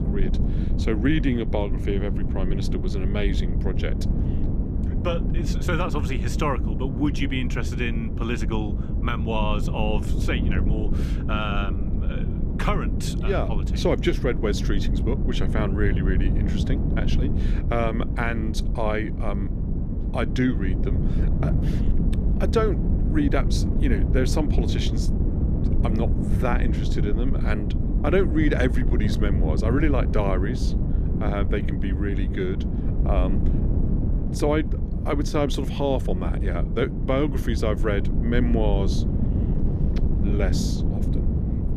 grid. So reading a biography of every prime minister was an amazing project. But it's, so that's obviously historical, but would you be interested in political memoirs of, say, you know, more um, current uh, yeah. politics? So I've just read Wes Streeting's book, which I found really, really interesting, actually. Um, and I um, I do read them. Uh, I don't read apps, you know, there's some politicians I'm not that interested in them. And I don't read everybody's memoirs. I really like diaries, uh, they can be really good. Um, so I. I would say I'm sort of half on that. Yeah, The biographies I've read, memoirs, less often.